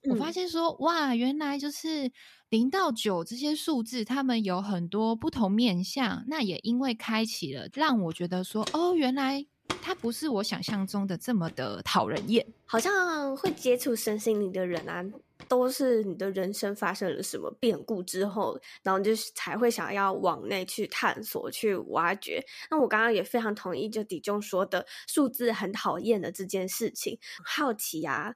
我发现说哇，原来就是零到九这些数字，它们有很多不同面相。那也因为开启了，让我觉得说哦，原来它不是我想象中的这么的讨人厌。好像会接触身心灵的人啊，都是你的人生发生了什么变故之后，然后就才会想要往内去探索、去挖掘。那我刚刚也非常同意，就底中说的数字很讨厌的这件事情，好,好奇啊。